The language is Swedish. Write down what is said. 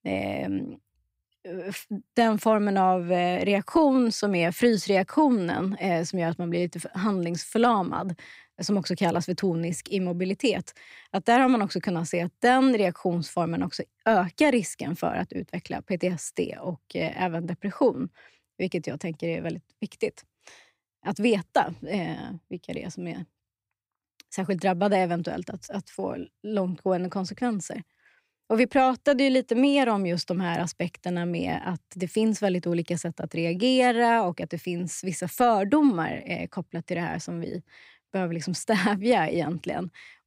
den formen av reaktion som är frysreaktionen, som gör att man blir lite handlingsförlamad, som också kallas för tonisk immobilitet. Att där har man också kunnat se att den reaktionsformen också ökar risken för att utveckla PTSD och även depression. Vilket jag tänker är väldigt viktigt. Att veta vilka det är som är särskilt drabbade eventuellt, att få långtgående konsekvenser. Och vi pratade ju lite mer om just de här aspekterna med att det finns väldigt olika sätt att reagera och att det finns vissa fördomar kopplat till det här som vi behöver liksom stävja egentligen.